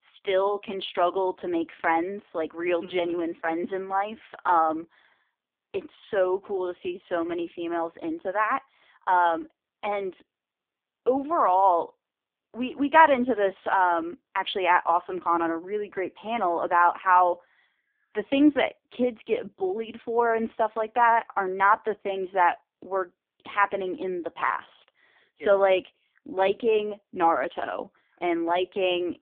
still can struggle to make friends, like real mm-hmm. genuine friends in life. Um it's so cool to see so many females into that. Um and overall, we we got into this um, actually at Awesome Con on a really great panel about how the things that kids get bullied for and stuff like that are not the things that were happening in the past. So yeah. like liking Naruto and liking